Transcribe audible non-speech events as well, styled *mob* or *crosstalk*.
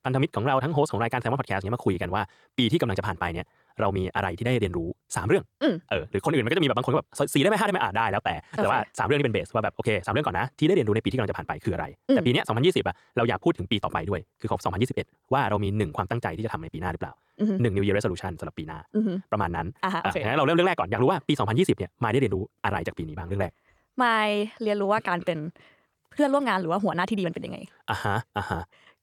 พันธมิตรของเราทั้งโฮสต์ของรายการแซมว่นพอดแคสต์เนี้ยมาคุยกันว่าปีที่กําลังจะผ่านไปเนี้ยเรามีอะไรที่ได้เรียนรู้สามเรื่องอเออหรือคนอื่นมันก็จะมีแบบบางคนก็แบบสีได้ไหมห้าได้ไหมอ่าได้แล้วแต่ okay. แต่ว่าสามเรื่องนี้เป็นเบสว่าแบบโอเคสามเรื่องก่อนนะที่ได้เรียนรู้ในปีที่กำลังจะผ่านไปคืออะไรแต่ปีเนี้ยสองพันยี่สิบอะเราอยากพูดถึงปีต่อไปด้วยคือของสองพันยี่สิบเอ็ดว่าเรามีหนึ่งความตั้งใจที่จะทำในปีหน้าหรือเปล่าหนึ่ง New Year Resolution สํหรับปีหน้าประมาณนั้นอ่าฮะโอเคเราเ well- ร yeah. pre- oui. ิ่มเรื่องแรกก่อนอยากรู *mob* *reveal* ้ว *perché* ่าปี2020ยเนี่ยมาได้เรียนรู้อะไรจากปีนี้บ้างเรื่องแรกมายเรียนรู้ว่าการเป็นเพื่อนร่วมงานหรือว่าหัวหน้าที่ดีมันเป็นยังไงอ่าฮะอ่าฮะ